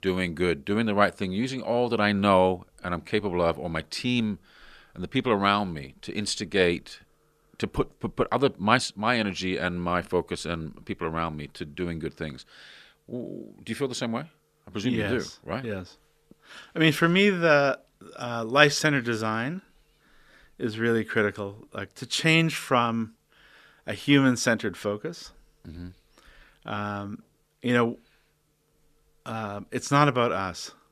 doing good, doing the right thing, using all that I know and I'm capable of, or my team and the people around me to instigate, to put put, put other my my energy and my focus and people around me to doing good things. Do you feel the same way? Presume you do, right? Yes. I mean, for me, the uh, life-centered design is really critical. Like to change from a human-centered focus, Mm -hmm. um, you know, uh, it's not about us.